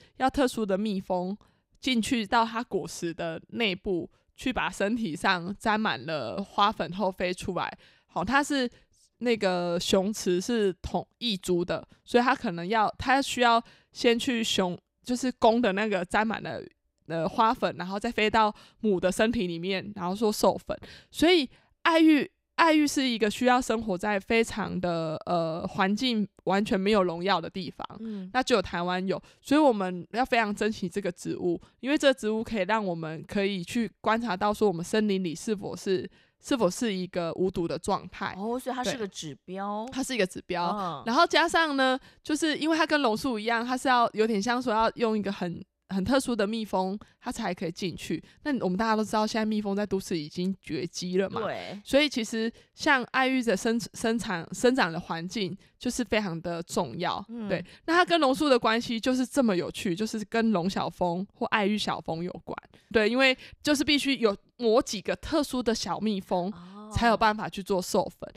要特殊的蜜蜂进去到它果实的内部去，把身体上沾满了花粉后飞出来。好、哦，它是那个雄雌是同一株的，所以它可能要它需要先去雄，就是公的那个沾满了呃花粉，然后再飞到母的身体里面，然后说授粉。所以爱玉。爱玉是一个需要生活在非常的呃环境完全没有农药的地方，嗯、那只有台湾有，所以我们要非常珍惜这个植物，因为这个植物可以让我们可以去观察到说我们森林里是否是是否是一个无毒的状态，哦，所以它是一个指标，它是一个指标、啊，然后加上呢，就是因为它跟龙树一样，它是要有点像说要用一个很。很特殊的蜜蜂，它才可以进去。那我们大家都知道，现在蜜蜂在都市已经绝迹了嘛？对。所以其实像爱玉的生生产生长的环境就是非常的重要。嗯、对。那它跟榕树的关系就是这么有趣，就是跟龙小蜂或爱玉小蜂有关。对，因为就是必须有某几个特殊的小蜜蜂、哦、才有办法去做授粉